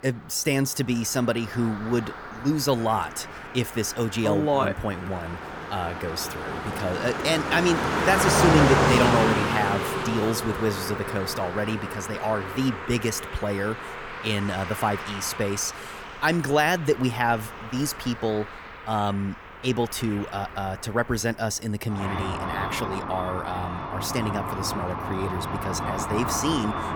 stands to be somebody who would lose a lot if this OGL 1.1 uh, goes through because uh, and i mean that's assuming that they don't already have deals with wizards of the coast already because they are the biggest player in uh, the 5e space i'm glad that we have these people um able to uh, uh to represent us in the community and actually are um are standing up for the smaller creators because as they've seen